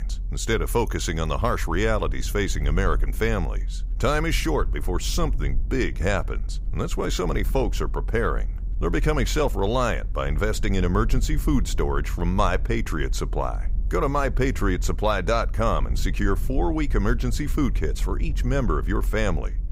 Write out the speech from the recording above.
instead of focusing on the harsh realities facing American families. Time is short before something big happens, and that's why so many folks are preparing. They're becoming self reliant by investing in emergency food storage from My Patriot Supply. Go to MyPatriotsupply.com and secure four week emergency food kits for each member of your family.